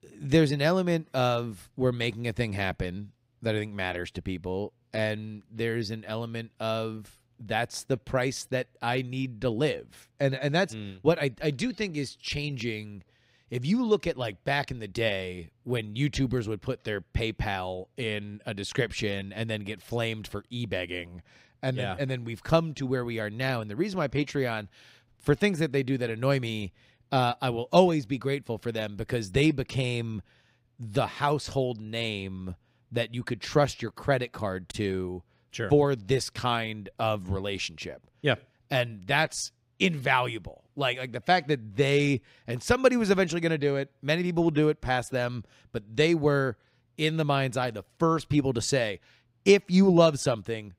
I there's an element of we're making a thing happen that I think matters to people. And there's an element of that's the price that I need to live. And and that's mm. what I, I do think is changing if you look at like back in the day when youtubers would put their paypal in a description and then get flamed for e-begging and, yeah. then, and then we've come to where we are now and the reason why patreon for things that they do that annoy me uh, i will always be grateful for them because they became the household name that you could trust your credit card to sure. for this kind of relationship yeah and that's invaluable like like the fact that they and somebody was eventually going to do it many people will do it past them but they were in the mind's eye the first people to say if you love something